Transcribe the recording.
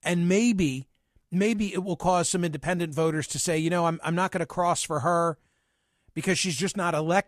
And maybe, maybe it will cause some independent voters to say, you know, I'm, I'm not going to cross for her because she's just not